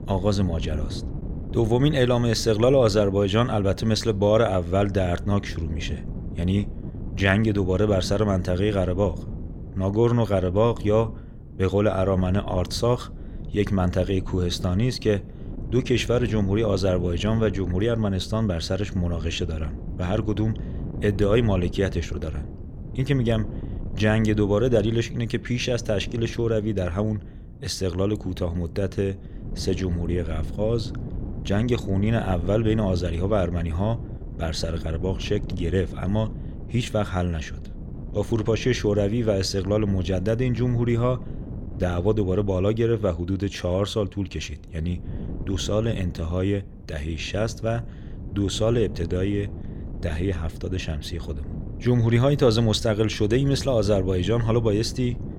آغاز ماجرا است دومین اعلام استقلال آذربایجان البته مثل بار اول دردناک شروع میشه یعنی جنگ دوباره بر سر منطقه قره ناگرن و قره یا به قول ارامنه آرتساخ یک منطقه کوهستانی است که دو کشور جمهوری آذربایجان و جمهوری ارمنستان بر سرش مناقشه دارند و هر کدوم ادعای مالکیتش را دارند. این که میگم جنگ دوباره دلیلش اینه که پیش از تشکیل شوروی در همون استقلال کوتاه مدت سه جمهوری قفقاز جنگ خونین اول بین آذری ها و ارمنی ها بر سر قرباق شکل گرفت اما هیچ وقت حل نشد با فروپاشی شوروی و استقلال مجدد این جمهوری ها دعوا دوباره بالا گرفت و حدود چهار سال طول کشید یعنی دو سال انتهای دهه شست و دو سال ابتدای دهه هفتاد شمسی خودمون جمهوری های تازه مستقل شده ای مثل آذربایجان حالا بایستی